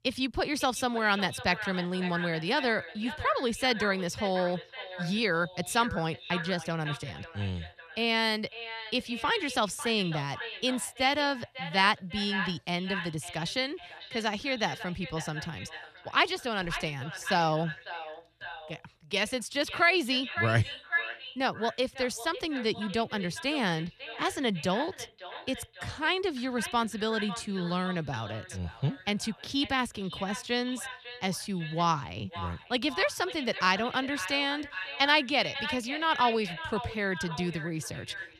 if you put yourself somewhere on that spectrum and lean one way or the other, you've probably said during this whole year at some point, I just don't understand. Mm. And if you find yourself saying that, Instead of that being the end of the discussion, because I hear that from people sometimes, well, I just don't understand. So, guess it's just crazy. Right. No, well, if there's something that you don't understand, as an adult, it's kind of your responsibility to learn about it mm-hmm. and to keep asking questions as to why right like if there's something that i don't understand and i get it because you're not always prepared to do the research